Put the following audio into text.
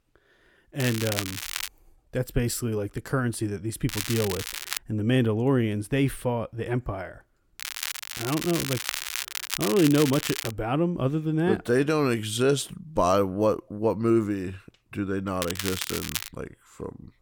and um, that's basically like the currency that these people deal with. And the Mandalorians they fought the Empire. I don't know like. I don't really know much about them other than that. But they don't exist by what, what movie do they not exist in like from